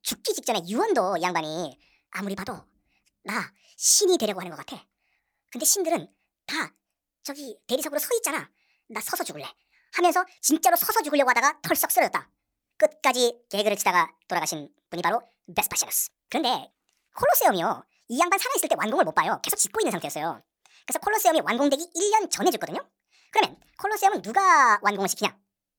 죽기 직전에 유언도 이 양반이 아무리 봐도 나 신이 되려고 하는 것같아 근데 신들은 다 저기 대리석으로 서 있잖아. 나 서서 죽을래. 하면서 진짜로 서서 죽으려고 하다가 털썩 쓰러졌다. 끝까지 개그를 치다가 돌아가신 분이 바로 베스파시아누스 그런데 콜로세움이요 이 양반 살아있을 때 완공을 못 봐요 계속 짓고 있는 상태였어요 그래서 콜로세움이 완공되기 (1년) 전에 죽거든요 그러면 콜로세움은 누가 완공을 시키냐